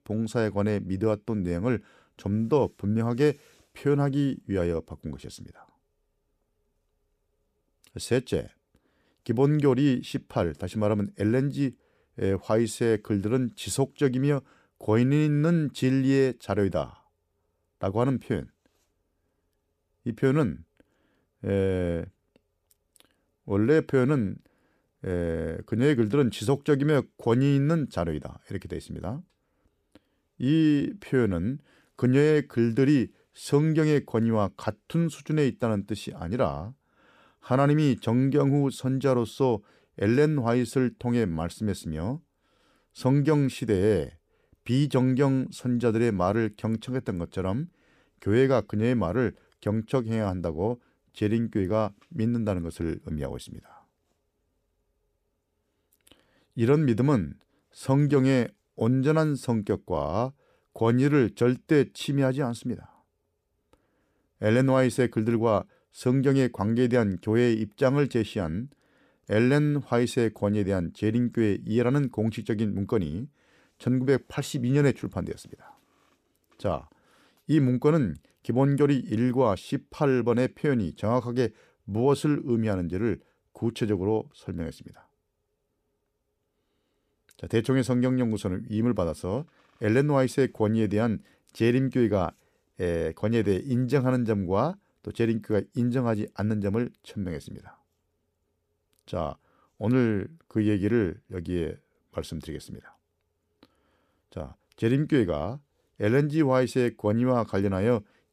봉사에 관해 믿어왔던 내용을 좀더 분명하게 표현하기 위하여 바꾼 것이었습니다. 셋째, 기본교리 18, 다시 말하면 LNG 화이스의 글들은 지속적이며 고인인 있는 진리의 자료이다. 라고 하는 표현. 이 표현은, 원래 표현은 예, 그녀의 글들은 지속적이며 권위 있는 자료이다. 이렇게 되어 있습니다. 이 표현은 그녀의 글들이 성경의 권위와 같은 수준에 있다는 뜻이 아니라 하나님이 정경 후 선자로서 엘렌 화이트를 통해 말씀했으며 성경 시대에 비정경 선자들의 말을 경청했던 것처럼 교회가 그녀의 말을 경청해야 한다고 재림교회가 믿는다는 것을 의미하고 있습니다. 이런 믿음은 성경의 온전한 성격과 권위를 절대 침해하지 않습니다. 엘렌 화이트의 글들과 성경의 관계에 대한 교회의 입장을 제시한 엘렌 화이트의 권위에 대한 재림교의 이해라는 공식적인 문건이 1982년에 출판되었습니다. 자, 이 문건은 기본교리 1과 18번의 표현이 정확하게 무엇을 의미하는지를 구체적으로 설명했습니다. 대총회 성경연구소는 임을 받아서 엘렌 와이스의 권위에 대한 제림 교회가 에, 권위에 대해 인정하는 점과 또 제림 교회가 인정하지 않는 점을 천명했습니다. 자 오늘 그 얘기를 여기에 말씀드리겠습니다. 자 제림 교회가 엘렌 G 와이스의 권위와 관련하여